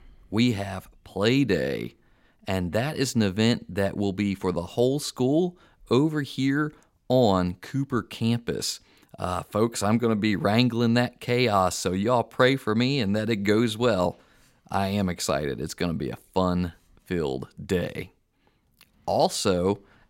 we have Play Day. And that is an event that will be for the whole school over here on Cooper Campus. Uh, folks, I'm going to be wrangling that chaos, so y'all pray for me and that it goes well. I am excited. It's going to be a fun filled day. Also,